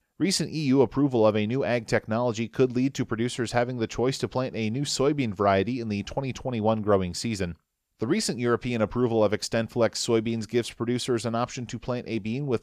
Recent EU approval of a new ag technology could lead to producers having the choice to plant a new soybean variety in the 2021 growing season. The recent European approval of Extendflex soybeans gives producers an option to plant a bean